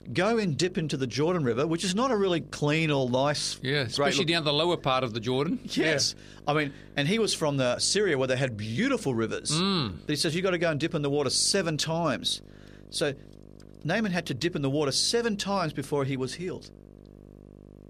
go and dip into the jordan river which is not a really clean or nice yeah, especially down the lower part of the jordan yes. yes i mean and he was from the syria where they had beautiful rivers mm. but he says you've got to go and dip in the water seven times so naaman had to dip in the water seven times before he was healed